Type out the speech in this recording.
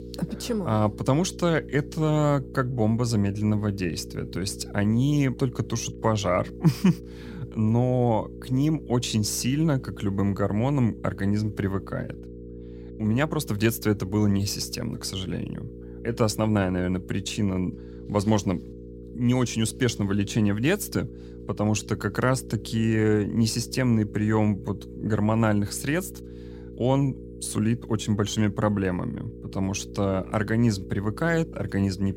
А почему? А, потому что это как бомба замедленного действия. То есть они только тушат пожар, <с <с но к ним очень сильно, как к любым гормонам, организм привыкает. У меня просто в детстве это было несистемно, к сожалению. Это основная, наверное, причина возможно, не очень успешного лечения в детстве, потому что, как раз-таки, несистемный прием вот гормональных средств он сулит очень большими проблемами, потому что организм привыкает, организм не